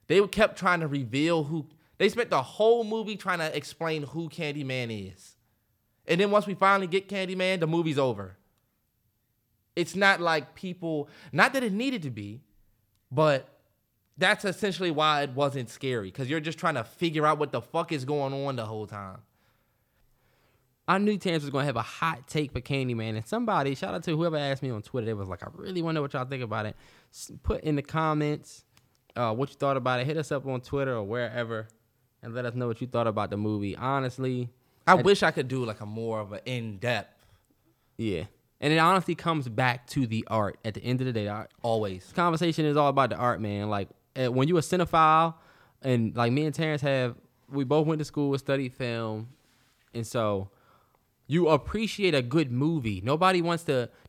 They kept trying to reveal who they spent the whole movie trying to explain who Candyman is. And then once we finally get Candyman, the movie's over. It's not like people—not that it needed to be—but that's essentially why it wasn't scary. Because you're just trying to figure out what the fuck is going on the whole time. I knew Tams was gonna have a hot take for Candyman, and somebody shout out to whoever asked me on Twitter. they was like I really want wonder what y'all think about it. Put in the comments uh, what you thought about it. Hit us up on Twitter or wherever, and let us know what you thought about the movie. Honestly, I, I wish d- I could do like a more of an in depth. Yeah. And it honestly comes back to the art at the end of the day, the art, always. This conversation is all about the art, man. Like when you a Cinephile and like me and Terrence have, we both went to school and studied film. And so you appreciate a good movie. Nobody wants to,